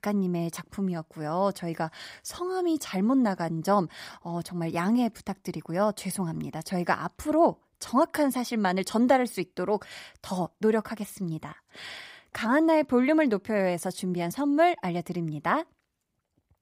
작품이었고요. 저희가 성함이 잘못 나간 점, 어, 정말 양해 부탁드리고요. 죄송합니다. 저희가 앞으로 정확한 사실만을 전달할 수 있도록 더 노력하겠습니다. 강한나의 볼륨을 높여요에서 준비한 선물 알려드립니다.